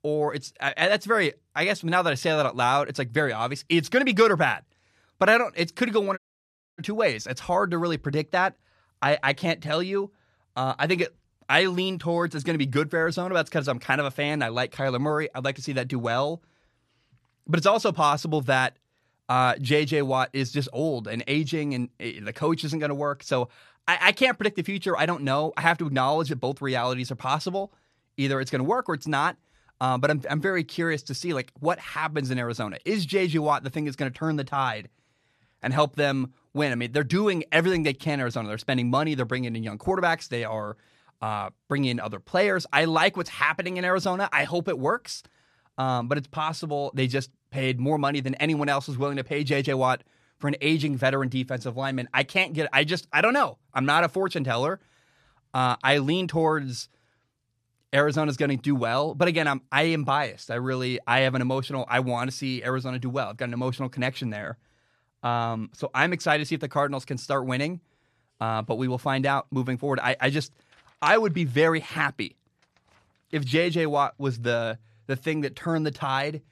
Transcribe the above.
or it's I, that's very, I guess, now that I say that out loud, it's like very obvious. It's going to be good or bad. But I don't, it could go one or two ways. It's hard to really predict that. I, I can't tell you. Uh, I think it, I lean towards it's going to be good for Arizona. That's because I'm kind of a fan. I like Kyler Murray. I'd like to see that do well. But it's also possible that J.J. Uh, Watt is just old and aging and uh, the coach isn't going to work. So I, I can't predict the future. I don't know. I have to acknowledge that both realities are possible. Either it's going to work or it's not. Uh, but I'm, I'm very curious to see, like, what happens in Arizona. Is J.J. Watt the thing that's going to turn the tide? And help them win. I mean, they're doing everything they can in Arizona. They're spending money. They're bringing in young quarterbacks. They are uh, bringing in other players. I like what's happening in Arizona. I hope it works. Um, but it's possible they just paid more money than anyone else was willing to pay J.J. Watt for an aging veteran defensive lineman. I can't get – I just – I don't know. I'm not a fortune teller. Uh, I lean towards Arizona's going to do well. But, again, I'm. I am biased. I really – I have an emotional – I want to see Arizona do well. I've got an emotional connection there. Um, so I'm excited to see if the Cardinals can start winning, uh, but we will find out moving forward. I, I just I would be very happy if JJ Watt was the the thing that turned the tide